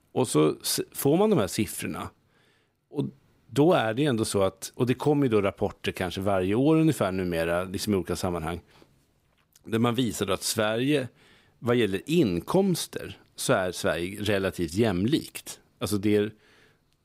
Och så får man de här siffrorna. Och då är det ändå så att, och det kommer ju då rapporter kanske varje år ungefär numera, liksom i olika sammanhang, där man visar att Sverige, vad gäller inkomster, så är Sverige relativt jämlikt. Alltså det är,